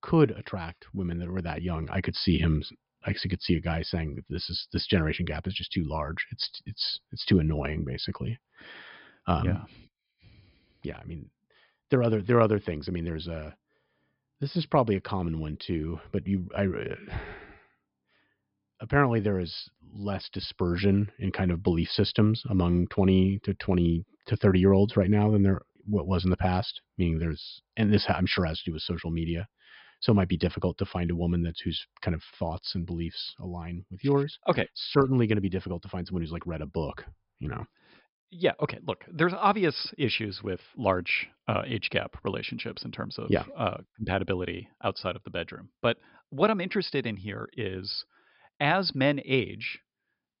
could attract women that were that young, I could see him. I could see a guy saying, "This is this generation gap is just too large. It's it's it's too annoying." Basically, um, yeah, yeah. I mean, there are other there are other things. I mean, there's a. This is probably a common one too. But you, I. Uh, apparently, there is less dispersion in kind of belief systems among twenty to twenty to thirty year olds right now than there what was in the past. Meaning there's and this I'm sure has to do with social media. So it might be difficult to find a woman that's whose kind of thoughts and beliefs align with yours. Okay. Certainly going to be difficult to find someone who's like read a book, you know? Yeah. Okay. Look, there's obvious issues with large uh age gap relationships in terms of yeah. uh compatibility outside of the bedroom. But what I'm interested in here is as men age,